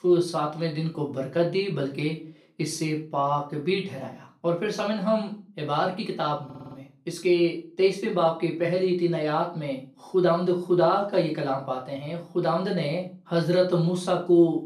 ساتویں دن کو برکت دی بلکہ اس سے پاک بھی ٹھہرایا اور پھر سامن ہم عبار کی کتاب میں اس کے تیسویں باپ کی پہلی تین آیات میں خدامد خدا کا یہ کلام پاتے ہیں خداوند نے حضرت موسا کو